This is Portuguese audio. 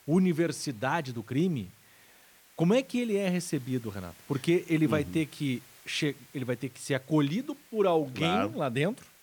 universidade do crime. Como é que ele é recebido, Renato? Porque ele vai uhum. ter que che... ele vai ter que ser acolhido por alguém claro. lá dentro?